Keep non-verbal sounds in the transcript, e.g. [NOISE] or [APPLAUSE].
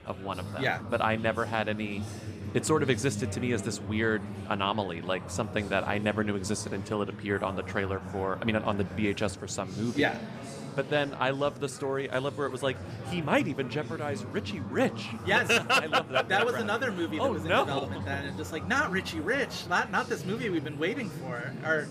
of one of them. Yeah. But I never had any. It sort of existed to me as this weird anomaly, like something that I never knew existed until it appeared on the trailer for. I mean, on the VHS for some movie. Yeah. But then I love the story. I love where it was like he might even jeopardize Richie Rich. Yes, [LAUGHS] I love that. [LAUGHS] that program. was another movie that oh, was no. in development then, and just like not Richie Rich, not not this movie we've been waiting for our